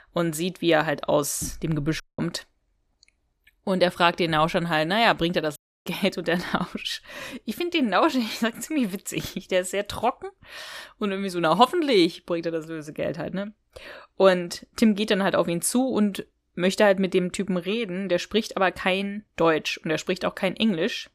und sieht, wie er halt aus dem Gebüsch kommt. Und er fragt den Nauschern halt, naja, bringt er das Lösegeld und der Nausch. Ich finde den Nausch ich sag ziemlich witzig, der ist sehr trocken und irgendwie so, na, hoffentlich bringt er das Lösegeld halt, ne? Und Tim geht dann halt auf ihn zu und möchte halt mit dem Typen reden, der spricht aber kein Deutsch und er spricht auch kein Englisch,